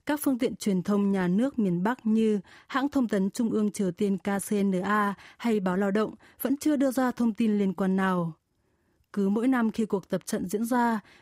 các phương tiện truyền thông nhà nước miền Bắc như hãng thông tấn Trung ương Triều Tiên KCNA hay báo lao động vẫn chưa đưa ra thông tin liên quan nào. Cứ mỗi năm khi cuộc tập trận diễn ra,